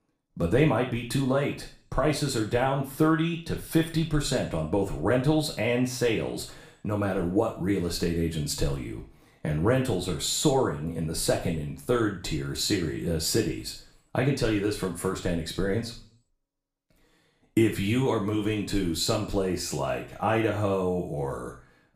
but they might be too late. Prices are down 30 to 50 percent on both rentals and sales, no matter what real estate agents tell you. And rentals are soaring in the second and third-tier uh, cities. I can tell you this from first-hand experience if you are moving to someplace like idaho or